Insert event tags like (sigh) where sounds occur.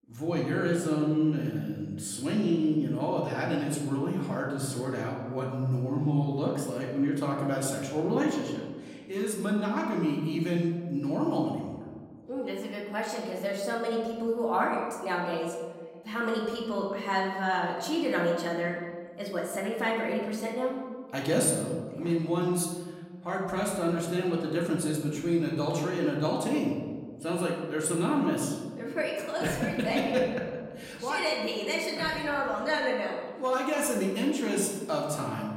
voyeurism and swinging and all of that. And it's really hard to sort out what normal looks like when you're talking about a sexual relationship. Is monogamy even normal anymore? Mm, that's a good question because there's so many people who aren't nowadays. How many people have uh, cheated on each other? Is what seventy-five or eighty percent now? I guess so. Yeah. I mean, one's hard-pressed to understand what the difference is between adultery and adulting. Sounds like they're synonymous. They're very close, aren't they? (laughs) (laughs) well, should it be? That should not be normal. No, no, no. Well, I guess in the interest of time,